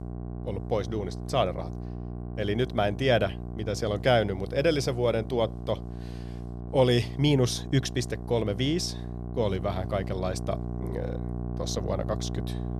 ollut pois duunista, että saada rahat. Eli nyt mä en tiedä, mitä siellä on käynyt, mutta edellisen vuoden tuotto oli miinus 1,35, kun oli vähän kaikenlaista äh, tuossa vuonna